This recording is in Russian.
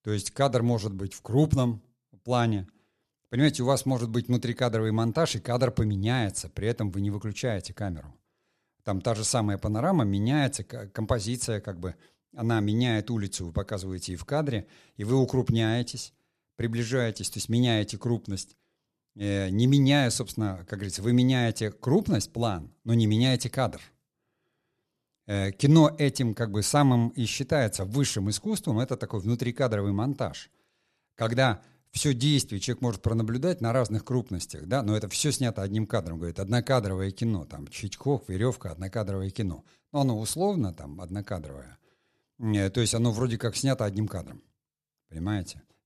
То есть кадр может быть в крупном плане. Понимаете, у вас может быть внутрикадровый монтаж, и кадр поменяется, при этом вы не выключаете камеру. Там та же самая панорама меняется, композиция как бы она меняет улицу, вы показываете ее в кадре, и вы укрупняетесь, приближаетесь, то есть меняете крупность, не меняя, собственно, как говорится, вы меняете крупность план, но не меняете кадр кино этим как бы самым и считается высшим искусством, это такой внутрикадровый монтаж, когда все действие человек может пронаблюдать на разных крупностях, да, но это все снято одним кадром, говорит, однокадровое кино, там, Чичков, веревка, однокадровое кино, но оно условно там однокадровое, то есть оно вроде как снято одним кадром, понимаете,